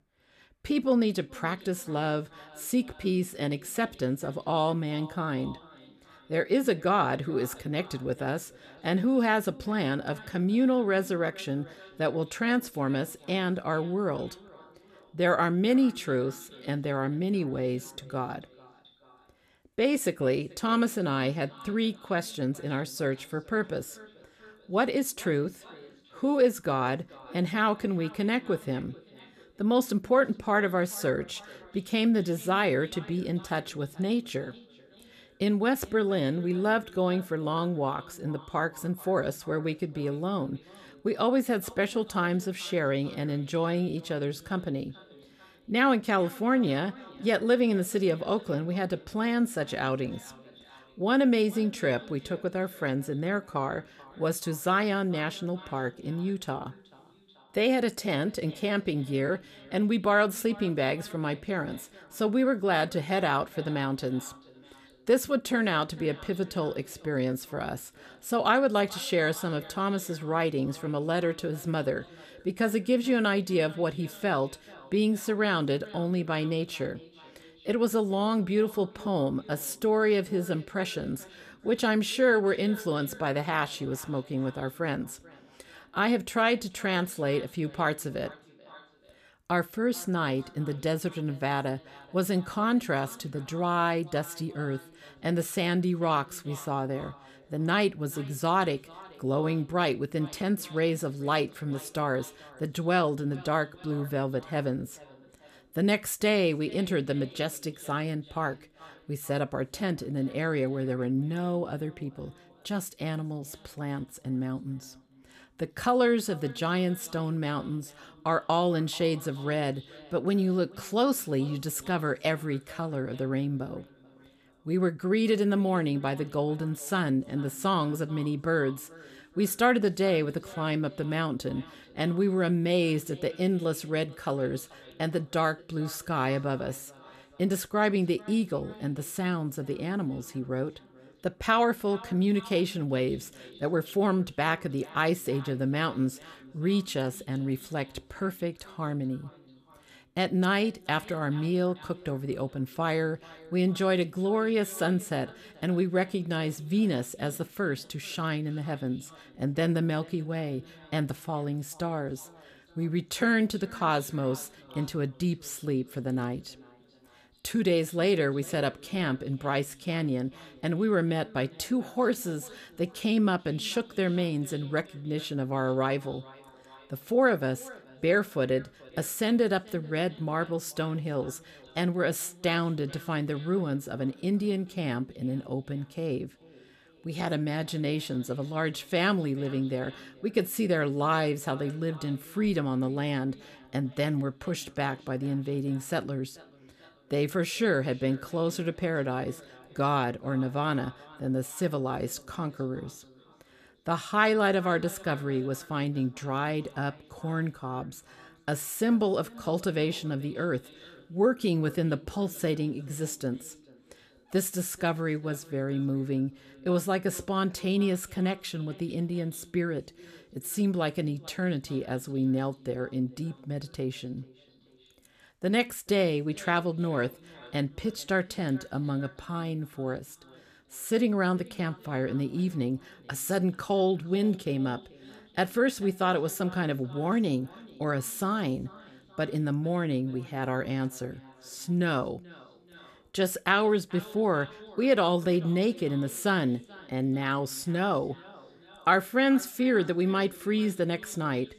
People need to practice love, seek peace and acceptance of all mankind. There is a God who is connected with us and who has a plan of communal resurrection that will transform us and our world. There are many truths and there are many ways to God. Basically, Thomas and I had three questions in our search for purpose What is truth? Who is God? And how can we connect with Him? The most important part of our search became the desire to be in touch with nature. In West Berlin, we loved going for long walks in the parks and forests where we could be alone. We always had special times of sharing and enjoying each other's company. Now in California, yet living in the city of Oakland, we had to plan such outings. One amazing trip we took with our friends in their car was to Zion National Park in Utah. They had a tent and camping gear, and we borrowed sleeping bags from my parents, so we were glad to head out for the mountains. This would turn out to be a pivotal experience for us, so I would like to share some of Thomas's writings from a letter to his mother, because it gives you an idea of what he felt being surrounded only by nature. It was a long, beautiful poem, a story of his impressions, which I'm sure were influenced by the hash he was smoking with our friends. I have tried to translate a few parts of it. Our first night in the desert of Nevada was in contrast to the dry, dusty earth and the sandy rocks we saw there. The night was exotic, glowing bright with intense rays of light from the stars that dwelled in the dark blue velvet heavens. The next day, we entered the majestic Zion Park. We set up our tent in an area where there were no other people, just animals, plants, and mountains. The colors of the giant stone mountains are all in shades of red, but when you look closely you discover every color of the rainbow. We were greeted in the morning by the golden sun and the songs of many birds. We started the day with a climb up the mountain and we were amazed at the endless red colors and the dark blue sky above us. In describing the eagle and the sounds of the animals, he wrote, the powerful communication waves that were formed back of the ice age of the mountains reach us and reflect perfect harmony. At night, after our meal cooked over the open fire, we enjoyed a glorious sunset and we recognized Venus as the first to shine in the heavens, and then the Milky Way and the falling stars. We returned to the cosmos into a deep sleep for the night. Two days later, we set up camp in Bryce Canyon, and we were met by two horses that came up and shook their manes in recognition of our arrival. The four of us, barefooted, ascended up the red marble stone hills and were astounded to find the ruins of an Indian camp in an open cave. We had imaginations of a large family living there. We could see their lives, how they lived in freedom on the land, and then were pushed back by the invading settlers. They for sure had been closer to paradise, God, or Nirvana than the civilized conquerors. The highlight of our discovery was finding dried up corn cobs, a symbol of cultivation of the earth, working within the pulsating existence. This discovery was very moving. It was like a spontaneous connection with the Indian spirit. It seemed like an eternity as we knelt there in deep meditation. The next day we traveled north and pitched our tent among a pine forest. Sitting around the campfire in the evening, a sudden cold wind came up. At first, we thought it was some kind of warning or a sign, but in the morning we had our answer snow. Just hours before, we had all laid naked in the sun, and now snow. Our friends feared that we might freeze the next night,